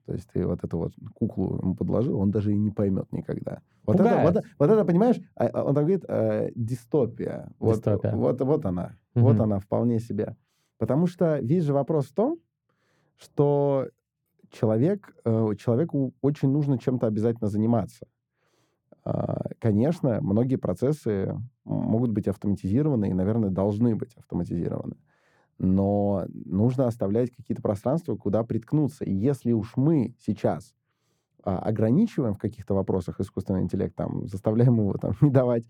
То есть ты вот эту вот куклу ему подложил, он даже и не поймет никогда. Вот, это, вот, вот это, понимаешь, он так говорит, э, дистопия. дистопия. Вот, вот, вот она. Угу. Вот она вполне себе. Потому что весь же вопрос в том, что человек, человеку очень нужно чем-то обязательно заниматься. Конечно, многие процессы могут быть автоматизированы и, наверное, должны быть автоматизированы. Но нужно оставлять какие-то пространства, куда приткнуться, если уж мы сейчас ограничиваем в каких-то вопросах искусственный интеллект, там, заставляем его там, не